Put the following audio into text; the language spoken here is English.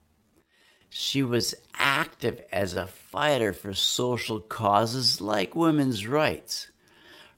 She was active as a fighter for social causes like women's rights.